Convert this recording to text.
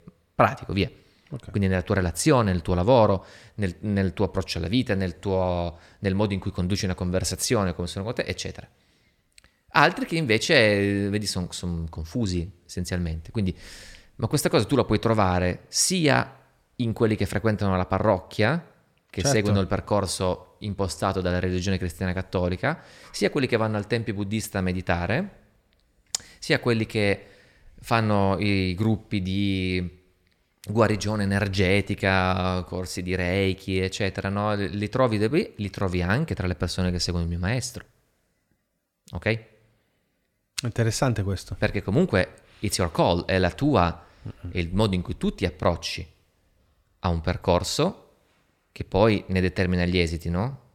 pratico, via. Okay. Quindi nella tua relazione, nel tuo lavoro, nel, nel tuo approccio alla vita, nel, tuo, nel modo in cui conduci una conversazione, come sono con te, eccetera. Altri che invece, vedi, sono son confusi essenzialmente. Quindi, ma questa cosa tu la puoi trovare sia in quelli che frequentano la parrocchia, che certo. seguono il percorso impostato dalla religione cristiana cattolica, sia quelli che vanno al Tempio buddista a meditare, sia quelli che fanno i, i gruppi di guarigione energetica corsi di reiki eccetera no li trovi da li trovi anche tra le persone che seguono il mio maestro ok interessante questo perché comunque it's your call è la tua mm-hmm. il modo in cui tu ti approcci a un percorso che poi ne determina gli esiti no